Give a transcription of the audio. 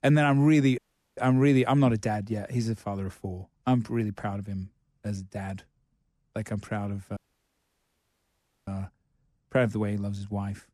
And then I'm really I'm really I'm not a dad yet. He's a father of four. I'm really proud of him as a dad. Like I'm proud of uh proud of the way he loves his wife.